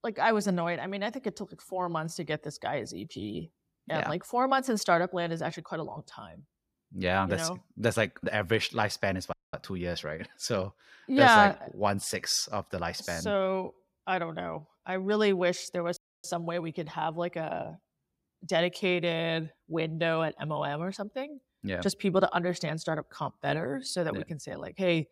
like i was annoyed i mean i think it took like four months to get this guy as ep and yeah. like four months in startup land is actually quite a long time yeah you that's know? that's like the average lifespan is about two years right so that's yeah. like one sixth of the lifespan so i don't know i really wish there was some way we could have like a dedicated window at mom or something yeah. just people to understand startup comp better so that yeah. we can say like hey